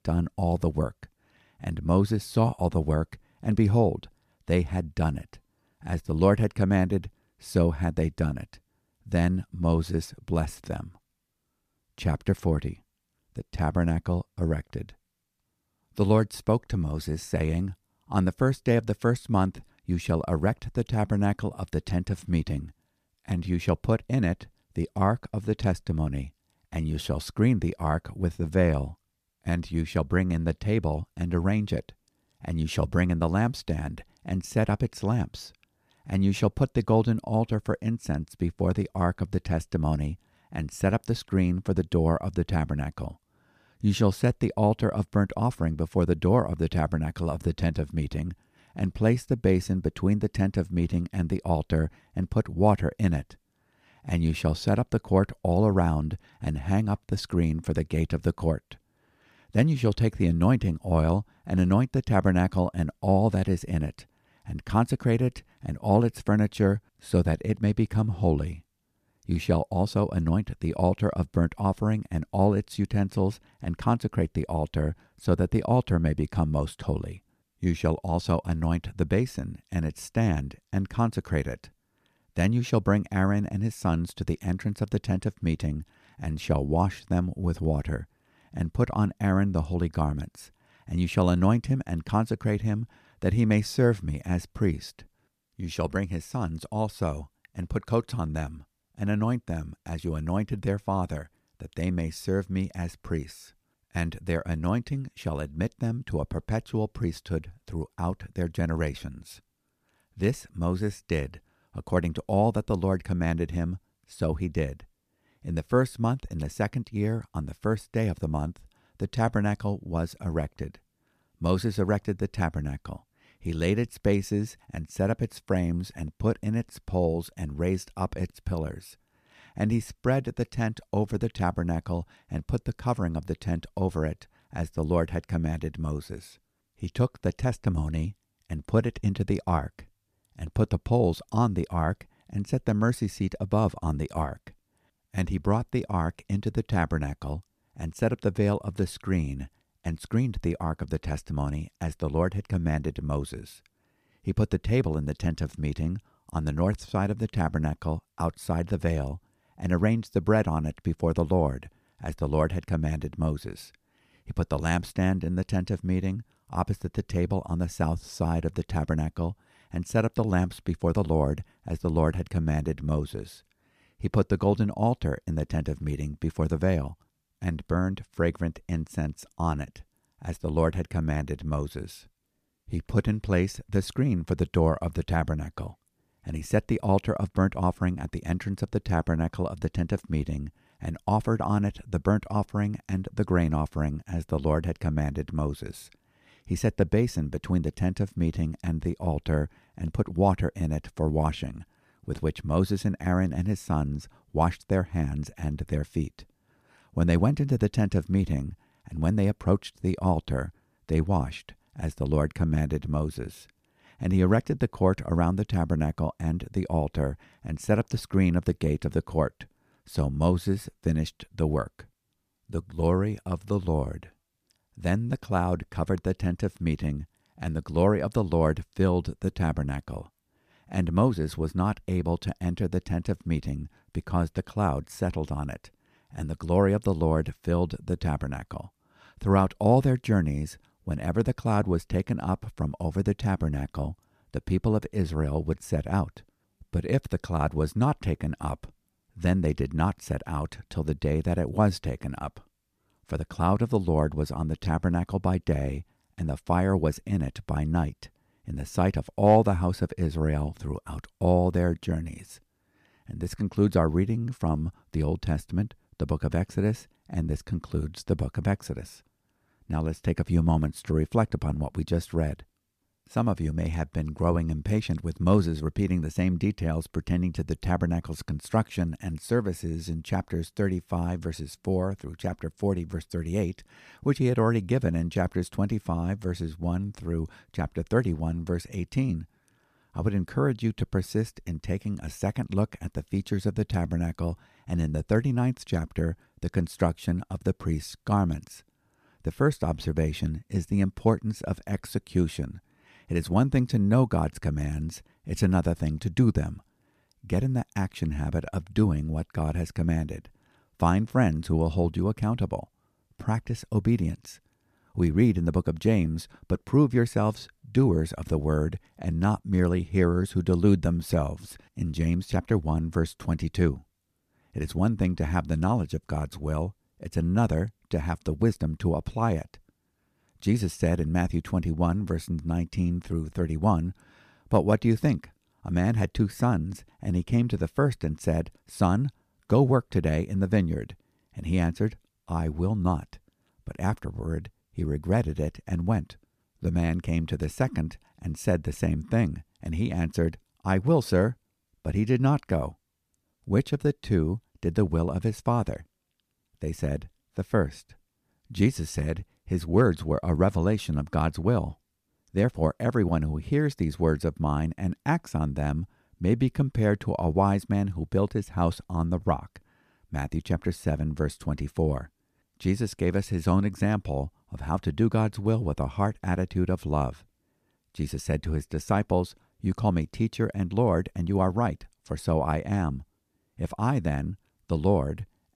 done all the work. And Moses saw all the work, and behold, they had done it. As the Lord had commanded, so had they done it. Then Moses blessed them. Chapter 40 The Tabernacle erected. The Lord spoke to Moses, saying, On the first day of the first month, you shall erect the tabernacle of the tent of meeting, and you shall put in it the ark of the testimony, and you shall screen the ark with the veil, and you shall bring in the table, and arrange it, and you shall bring in the lampstand, and set up its lamps, and you shall put the golden altar for incense before the ark of the testimony, and set up the screen for the door of the tabernacle. You shall set the altar of burnt offering before the door of the tabernacle of the tent of meeting, and place the basin between the tent of meeting and the altar, and put water in it. And you shall set up the court all around, and hang up the screen for the gate of the court. Then you shall take the anointing oil, and anoint the tabernacle and all that is in it, and consecrate it and all its furniture, so that it may become holy. You shall also anoint the altar of burnt offering and all its utensils, and consecrate the altar, so that the altar may become most holy. You shall also anoint the basin and its stand, and consecrate it. Then you shall bring Aaron and his sons to the entrance of the tent of meeting, and shall wash them with water, and put on Aaron the holy garments. And you shall anoint him and consecrate him, that he may serve me as priest. You shall bring his sons also, and put coats on them, and anoint them as you anointed their father, that they may serve me as priests and their anointing shall admit them to a perpetual priesthood throughout their generations. This Moses did, according to all that the Lord commanded him, so he did. In the first month in the second year on the first day of the month the tabernacle was erected. Moses erected the tabernacle. He laid its spaces and set up its frames and put in its poles and raised up its pillars. And he spread the tent over the tabernacle, and put the covering of the tent over it, as the Lord had commanded Moses. He took the testimony, and put it into the ark, and put the poles on the ark, and set the mercy seat above on the ark. And he brought the ark into the tabernacle, and set up the veil of the screen, and screened the ark of the testimony, as the Lord had commanded Moses. He put the table in the tent of meeting, on the north side of the tabernacle, outside the veil, and arranged the bread on it before the Lord, as the Lord had commanded Moses. He put the lampstand in the tent of meeting, opposite the table on the south side of the tabernacle, and set up the lamps before the Lord, as the Lord had commanded Moses. He put the golden altar in the tent of meeting, before the veil, and burned fragrant incense on it, as the Lord had commanded Moses. He put in place the screen for the door of the tabernacle. And he set the altar of burnt offering at the entrance of the tabernacle of the tent of meeting, and offered on it the burnt offering and the grain offering, as the Lord had commanded Moses. He set the basin between the tent of meeting and the altar, and put water in it for washing, with which Moses and Aaron and his sons washed their hands and their feet. When they went into the tent of meeting, and when they approached the altar, they washed, as the Lord commanded Moses. And he erected the court around the tabernacle and the altar, and set up the screen of the gate of the court. So Moses finished the work. THE GLORY OF THE LORD. Then the cloud covered the tent of meeting, and the glory of the Lord filled the tabernacle. And Moses was not able to enter the tent of meeting, because the cloud settled on it; and the glory of the Lord filled the tabernacle. Throughout all their journeys Whenever the cloud was taken up from over the tabernacle, the people of Israel would set out. But if the cloud was not taken up, then they did not set out till the day that it was taken up. For the cloud of the Lord was on the tabernacle by day, and the fire was in it by night, in the sight of all the house of Israel throughout all their journeys. And this concludes our reading from the Old Testament, the book of Exodus, and this concludes the book of Exodus. Now let's take a few moments to reflect upon what we just read. Some of you may have been growing impatient with Moses repeating the same details pertaining to the tabernacle's construction and services in chapters 35 verses 4 through chapter 40 verse 38, which he had already given in chapters 25 verses 1 through chapter 31 verse 18. I would encourage you to persist in taking a second look at the features of the tabernacle and in the 39th chapter, the construction of the priest's garments. The first observation is the importance of execution. It is one thing to know God's commands, it's another thing to do them. Get in the action habit of doing what God has commanded. Find friends who will hold you accountable. Practice obedience. We read in the book of James, but prove yourselves doers of the word and not merely hearers who delude themselves in James chapter 1 verse 22. It is one thing to have the knowledge of God's will, it's another have the wisdom to apply it. Jesus said in Matthew 21, verses 19 through 31, But what do you think? A man had two sons, and he came to the first and said, Son, go work today in the vineyard. And he answered, I will not. But afterward he regretted it and went. The man came to the second and said the same thing, and he answered, I will, sir. But he did not go. Which of the two did the will of his father? They said, the first. Jesus said, his words were a revelation of God's will. Therefore, everyone who hears these words of mine and acts on them may be compared to a wise man who built his house on the rock. Matthew chapter 7 verse 24. Jesus gave us his own example of how to do God's will with a heart attitude of love. Jesus said to his disciples, "You call me teacher and lord, and you are right, for so I am. If I then, the lord